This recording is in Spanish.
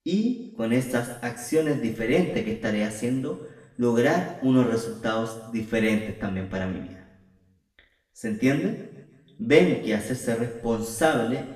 Y con esas acciones diferentes que estaré haciendo, lograr unos resultados diferentes también para mi vida. ¿Se entiende? Ven que hacerse responsable